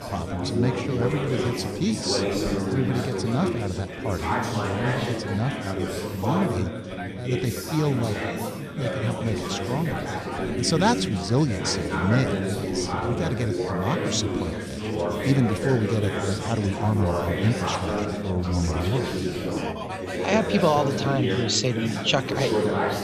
problems and make sure everybody gets a piece, everybody gets enough out of that party, you know, everybody gets enough out of that community uh, that they feel like they can help make it stronger. and so that's resiliency to me is we got to get at the democracy part of it. Even before we get at the, how do we armor our infrastructure for a warmer world? I have people all the time who say to me, "Chuck, I,